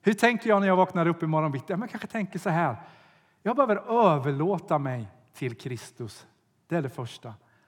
Hur tänker jag när jag vaknar upp i morgonbitti? Jag kanske tänker så här. Jag behöver överlåta mig till Kristus. Det är det första.